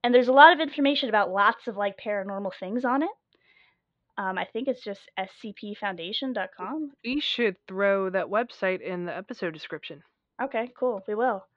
and there's a lot of information about lots of like paranormal things on it um, I think it's just scpfoundation.com. We should throw that website in the episode description. Okay, cool. We will.